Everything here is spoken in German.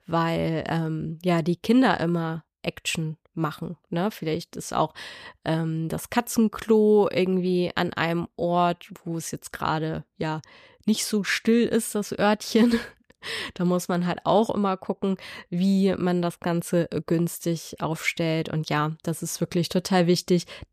weil ähm, ja die Kinder immer Action machen. Ne? Vielleicht ist auch ähm, das Katzenklo irgendwie an einem Ort, wo es jetzt gerade ja nicht so still ist, das Örtchen. Da muss man halt auch immer gucken, wie man das Ganze günstig aufstellt. Und ja, das ist wirklich total wichtig,